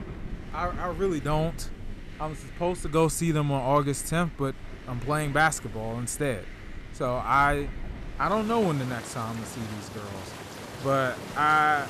I, I really don't i'm supposed to go see them on august 10th but i'm playing basketball instead so i i don't know when the next time i see these girls but i